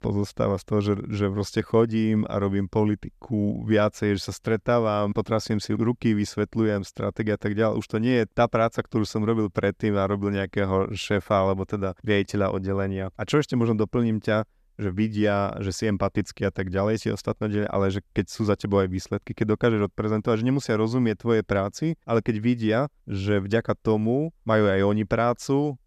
z toho, že, že, proste chodím a robím politiku viacej, že sa stretávam, potrasím si ruky, vysvetľujem stratégia a tak ďalej. Už to nie je tá práca, ktorú som robil predtým a robil nejakého šéfa alebo teda viejiteľa oddelenia. A čo ešte možno doplním ťa, že vidia, že si empatický a tak ďalej si ostatné deň, ale že keď sú za tebou aj výsledky, keď dokážeš odprezentovať, že nemusia rozumieť tvojej práci, ale keď vidia, že vďaka tomu majú aj oni prácu,